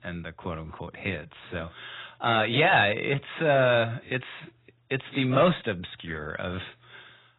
and the quote unquote hits so uh, yeah it's uh, it's it's the most obscure of